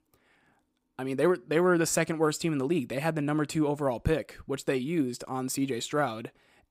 I mean they were they were the second worst team in the league. They had the number 2 overall pick, which they used on CJ Stroud,